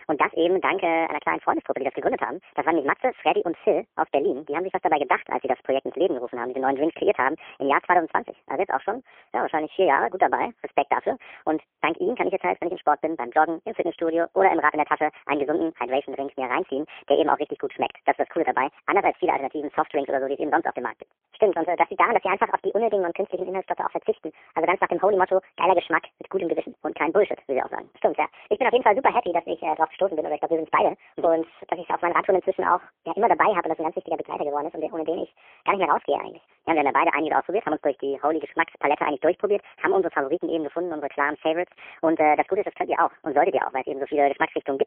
und das eben dank äh, einer kleinen freundestruppe die das gegründet haben das waren nämlich matze freddy und phil aus berlin die haben sich was dabei gedacht als sie das projekt ins leben gerufen haben diese neuen drinks kreiert haben im jahr 2020 also jetzt auch schon ja wahrscheinlich vier jahre gut dabei respekt dafür und Dank ihm kann ich jetzt halt, wenn ich im Sport bin, beim Joggen, im Fitnessstudio oder im Rad in der Tasche einen gesunden Hydration Drink mir reinziehen, der eben auch richtig gut schmeckt. Das ist das Coole dabei. Anders als viele alternativen Softdrinks oder so, die es eben sonst auf dem Markt gibt. Stimmt, und das liegt daran, dass sie einfach auf die unnötigen und künstlichen Inhaltsstoffe auch verzichten. Also ganz nach dem Holy-Motto, geiler Geschmack mit gutem Gewissen. Und kein Bullshit, wie sie auch sagen. Stimmt, ja. Ich bin auf jeden Fall super happy, dass ich äh, drauf gestoßen bin oder ich glaube, wir sind es beide. Mhm. Und dass ich es auf meinen Radtouren inzwischen auch ja immer dabei habe und das ein ganz wichtiger Begleiter geworden ist, und ohne den ich gar nicht mehr rausgehe eigentlich. Ja, wir haben ja beide einiges ausprobiert, haben uns durch die Holy Geschmackspalette eigentlich durchprobiert, haben unsere Favoriten eben gefunden, unsere klaren Favorites. Und äh, das Gute ist, das könnt ihr auch und solltet ihr auch, weil es eben so viele Geschmacksrichtungen